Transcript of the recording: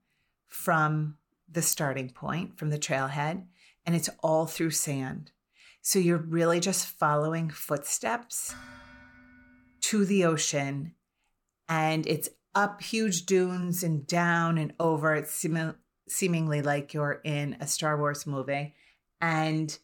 from the starting point from the trailhead and it's all through sand. So you're really just following footsteps. To the ocean, and it's up huge dunes and down and over. It's seemi- seemingly like you're in a Star Wars movie, and